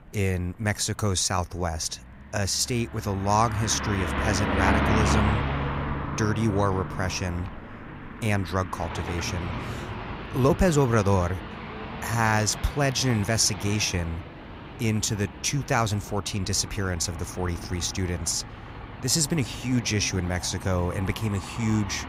in Mexico's southwest, a state with a long history of peasant radicalism, dirty war repression, and drug cultivation. Lopez Obrador has pledged an investigation into the 2014 disappearance of the 43 students. This has been a huge issue in Mexico and became a huge